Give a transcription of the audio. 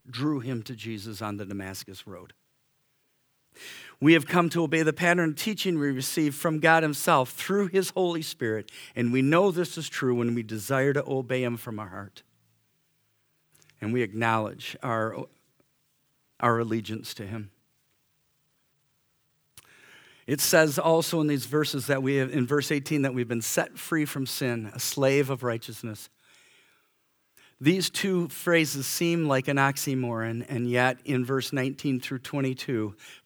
drew him to jesus on the damascus road we have come to obey the pattern of teaching we receive from god himself through his holy spirit and we know this is true when we desire to obey him from our heart and we acknowledge our our allegiance to him it says also in these verses that we have, in verse 18 that we've been set free from sin a slave of righteousness. These two phrases seem like an oxymoron and yet in verse 19 through 22